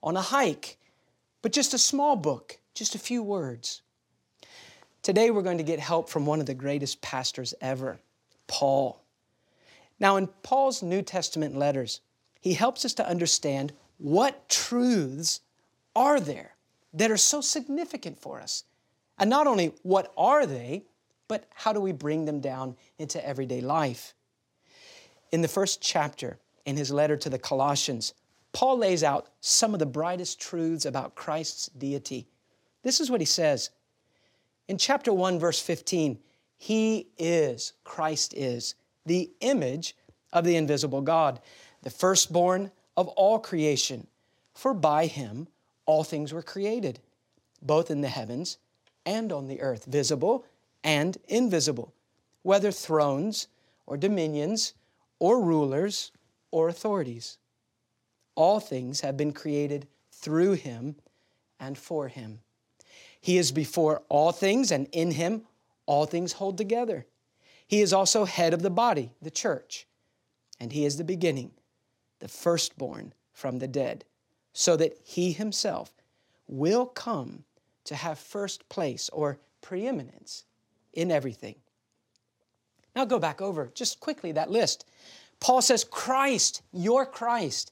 on a hike, but just a small book. Just a few words. Today, we're going to get help from one of the greatest pastors ever, Paul. Now, in Paul's New Testament letters, he helps us to understand what truths are there that are so significant for us. And not only what are they, but how do we bring them down into everyday life? In the first chapter, in his letter to the Colossians, Paul lays out some of the brightest truths about Christ's deity. This is what he says in chapter 1, verse 15 He is, Christ is, the image of the invisible God, the firstborn of all creation. For by him all things were created, both in the heavens and on the earth, visible and invisible, whether thrones or dominions or rulers or authorities. All things have been created through him and for him. He is before all things, and in him, all things hold together. He is also head of the body, the church, and he is the beginning, the firstborn from the dead, so that he himself will come to have first place or preeminence in everything. Now I'll go back over just quickly that list. Paul says Christ, your Christ,